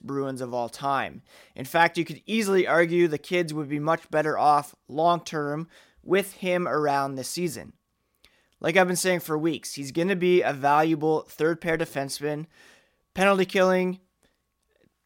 Bruins of all time. In fact, you could easily argue the kids would be much better off long term with him around this season. Like I've been saying for weeks, he's going to be a valuable third pair defenseman. Penalty killing,